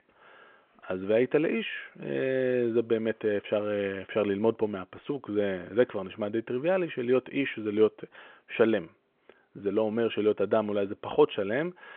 אז והיית לאיש, זה באמת אפשר, אפשר ללמוד פה מהפסוק, זה, זה כבר נשמע די טריוויאלי, שלהיות איש זה להיות שלם. זה לא אומר שלהיות אדם אולי זה פחות שלם,